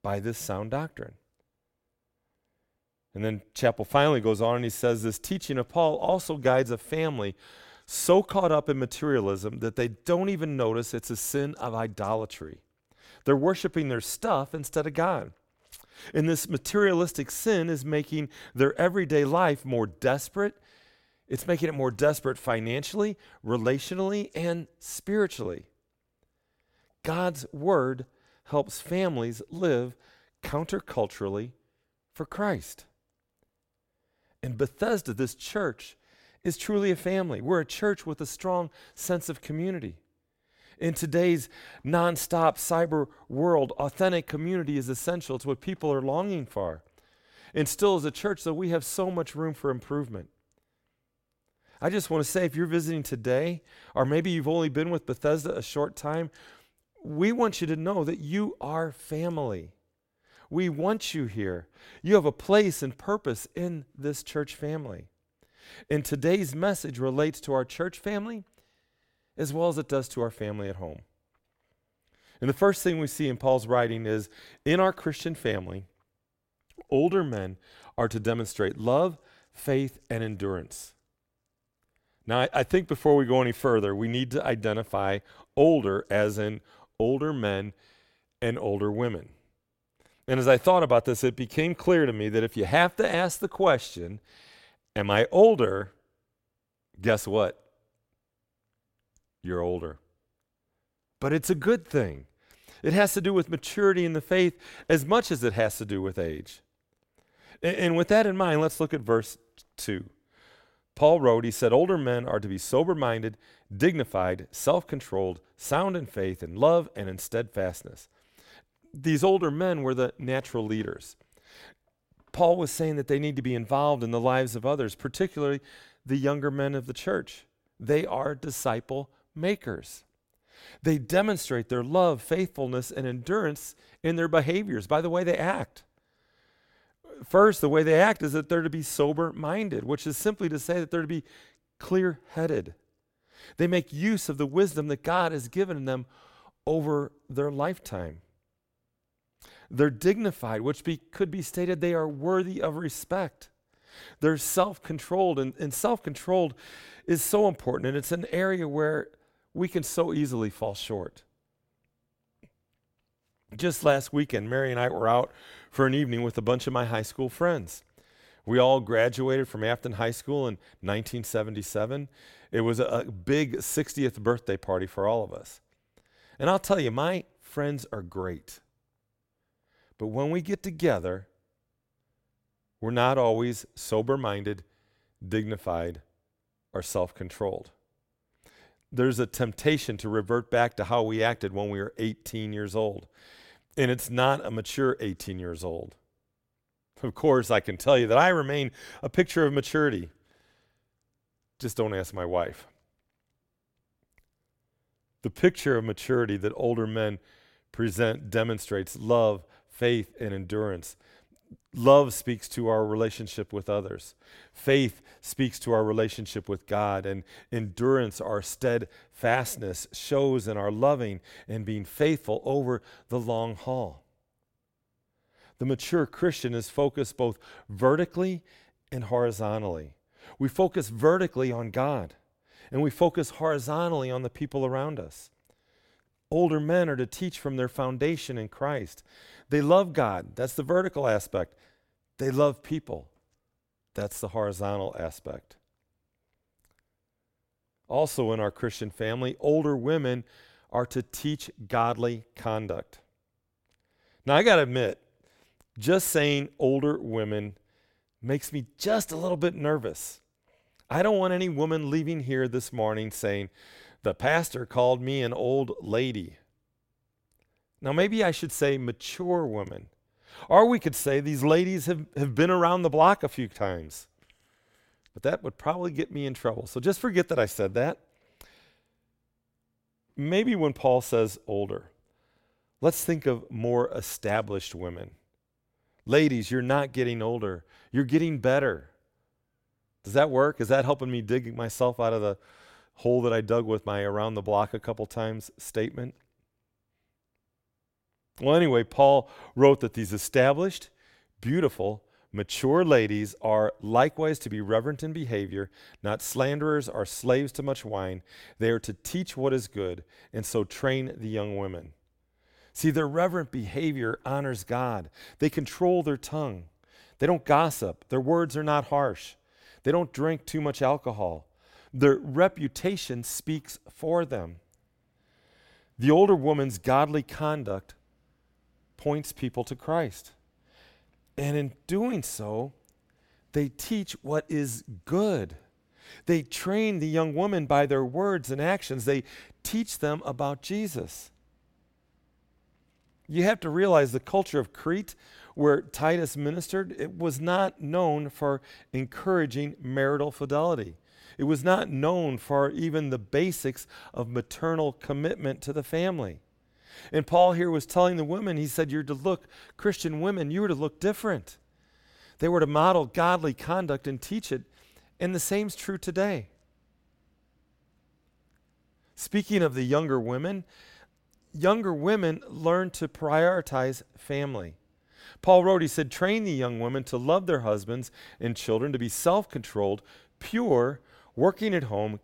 by this sound doctrine and then chapel finally goes on and he says this teaching of paul also guides a family so caught up in materialism that they don't even notice it's a sin of idolatry they're worshiping their stuff instead of god and this materialistic sin is making their everyday life more desperate it's making it more desperate financially, relationally, and spiritually. God's Word helps families live counterculturally for Christ. In Bethesda, this church is truly a family. We're a church with a strong sense of community. In today's nonstop cyber world, authentic community is essential. It's what people are longing for. And still, as a church, though, so we have so much room for improvement. I just want to say, if you're visiting today, or maybe you've only been with Bethesda a short time, we want you to know that you are family. We want you here. You have a place and purpose in this church family. And today's message relates to our church family as well as it does to our family at home. And the first thing we see in Paul's writing is in our Christian family, older men are to demonstrate love, faith, and endurance. Now, I think before we go any further, we need to identify older as in older men and older women. And as I thought about this, it became clear to me that if you have to ask the question, Am I older? guess what? You're older. But it's a good thing. It has to do with maturity in the faith as much as it has to do with age. And with that in mind, let's look at verse 2. Paul wrote, he said, older men are to be sober minded, dignified, self controlled, sound in faith, in love, and in steadfastness. These older men were the natural leaders. Paul was saying that they need to be involved in the lives of others, particularly the younger men of the church. They are disciple makers. They demonstrate their love, faithfulness, and endurance in their behaviors by the way they act. First, the way they act is that they're to be sober minded, which is simply to say that they're to be clear headed. They make use of the wisdom that God has given them over their lifetime. They're dignified, which be, could be stated they are worthy of respect. They're self controlled, and, and self controlled is so important, and it's an area where we can so easily fall short. Just last weekend, Mary and I were out for an evening with a bunch of my high school friends. We all graduated from Afton High School in 1977. It was a big 60th birthday party for all of us. And I'll tell you, my friends are great. But when we get together, we're not always sober minded, dignified, or self controlled. There's a temptation to revert back to how we acted when we were 18 years old. And it's not a mature 18 years old. Of course, I can tell you that I remain a picture of maturity. Just don't ask my wife. The picture of maturity that older men present demonstrates love, faith, and endurance. Love speaks to our relationship with others. Faith speaks to our relationship with God, and endurance, our steadfastness, shows in our loving and being faithful over the long haul. The mature Christian is focused both vertically and horizontally. We focus vertically on God, and we focus horizontally on the people around us. Older men are to teach from their foundation in Christ. They love God. That's the vertical aspect. They love people. That's the horizontal aspect. Also, in our Christian family, older women are to teach godly conduct. Now, I got to admit, just saying older women makes me just a little bit nervous. I don't want any woman leaving here this morning saying, the pastor called me an old lady. Now, maybe I should say mature woman. Or we could say these ladies have, have been around the block a few times. But that would probably get me in trouble. So just forget that I said that. Maybe when Paul says older, let's think of more established women. Ladies, you're not getting older, you're getting better. Does that work? Is that helping me dig myself out of the hole that I dug with my around the block a couple times statement? Well, anyway, Paul wrote that these established, beautiful, mature ladies are likewise to be reverent in behavior, not slanderers or slaves to much wine. They are to teach what is good and so train the young women. See, their reverent behavior honors God, they control their tongue, they don't gossip, their words are not harsh. They don't drink too much alcohol. Their reputation speaks for them. The older woman's godly conduct points people to Christ. And in doing so, they teach what is good. They train the young woman by their words and actions, they teach them about Jesus. You have to realize the culture of Crete where Titus ministered. it was not known for encouraging marital fidelity. It was not known for even the basics of maternal commitment to the family and Paul here was telling the women he said "You're to look Christian women, you were to look different. They were to model godly conduct and teach it, and the same's true today. Speaking of the younger women. Younger women learn to prioritize family. Paul wrote, He said, train the young women to love their husbands and children, to be self controlled, pure, working at home,